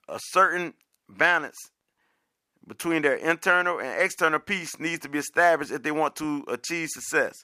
a certain balance between their internal and external peace needs to be established if they want to achieve success.